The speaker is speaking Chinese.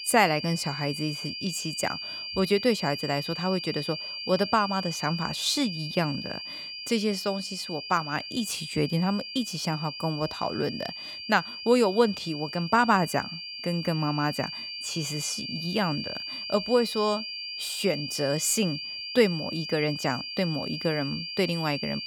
再来跟小孩子一起一起讲。我觉得对小孩子来说，他会觉得说我的爸妈的想法是一样的，这些东西是我爸妈一起决定，他们一起想好跟我讨论的。那我有问题，我跟爸爸讲。跟跟妈妈讲其实是一样的，而不会说选择性对某一个人讲，对某一个人对另外一个人